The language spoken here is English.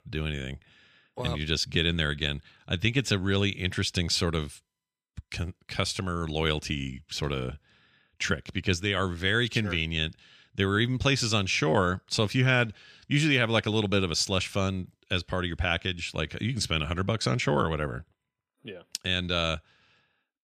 to do anything. Wow. And you just get in there again. I think it's a really interesting sort of customer loyalty sort of trick because they are very convenient. Sure. There were even places on shore. So, if you had usually you have like a little bit of a slush fund as part of your package, like you can spend a hundred bucks on shore or whatever. Yeah. And, uh,